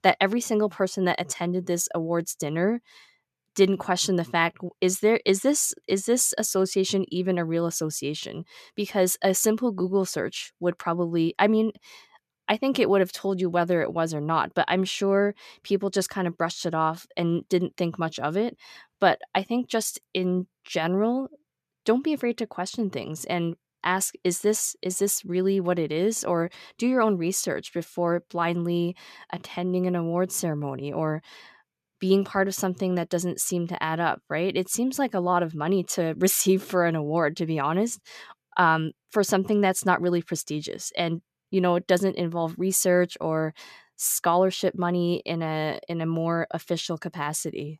that every single person that attended this awards dinner didn't question the fact is there is this is this association even a real association because a simple google search would probably i mean i think it would have told you whether it was or not but i'm sure people just kind of brushed it off and didn't think much of it but i think just in general don't be afraid to question things and ask is this is this really what it is or do your own research before blindly attending an award ceremony or being part of something that doesn't seem to add up right it seems like a lot of money to receive for an award to be honest um, for something that's not really prestigious and you know, it doesn't involve research or scholarship money in a in a more official capacity.